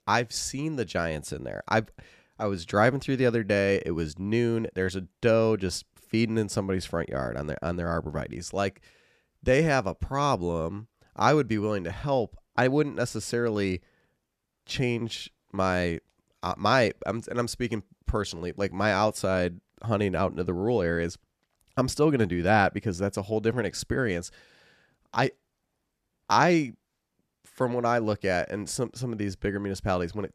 I've seen the giants in there. I've I was driving through the other day, it was noon, there's a doe just Feeding in somebody's front yard on their on their arborvitae, like they have a problem, I would be willing to help. I wouldn't necessarily change my uh, my. I'm, and I'm speaking personally, like my outside hunting out into the rural areas. I'm still gonna do that because that's a whole different experience. I, I. From what I look at, and some some of these bigger municipalities, when it,